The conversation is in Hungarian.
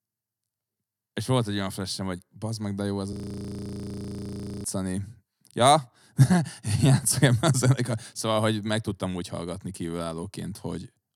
és volt egy olyan fresh hogy bazd meg, de jó az a játszani. Ja? Játszok a zenekar. Szóval, hogy meg tudtam úgy hallgatni kívülállóként, hogy,